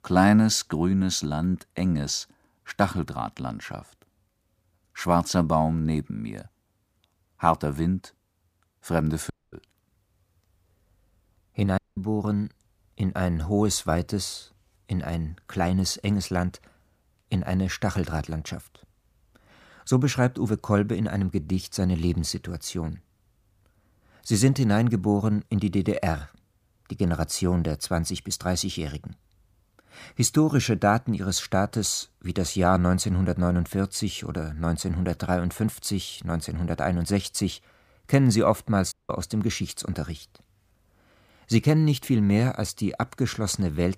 Kleines grünes Land, enges Stacheldrahtlandschaft, schwarzer Baum neben mir, harter Wind, fremde Vögel. Hineingeboren in ein hohes, weites, in ein kleines, enges Land, in eine Stacheldrahtlandschaft. So beschreibt Uwe Kolbe in einem Gedicht seine Lebenssituation. Sie sind hineingeboren in die DDR, die Generation der 20- bis 30-Jährigen. Historische Daten ihres Staates, wie das Jahr 1949 oder 1953, 1961, kennen sie oftmals nur aus dem Geschichtsunterricht. Sie kennen nicht viel mehr als die abgeschlossene